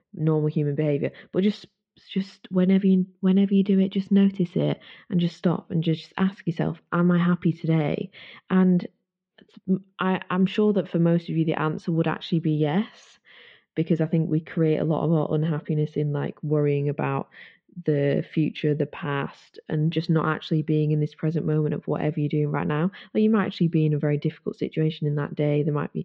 normal human behavior but just just whenever you whenever you do it just notice it and just stop and just ask yourself am i happy today and I, I'm sure that for most of you, the answer would actually be yes, because I think we create a lot of our unhappiness in like worrying about the future, the past, and just not actually being in this present moment of whatever you're doing right now. Like you might actually be in a very difficult situation in that day. There might be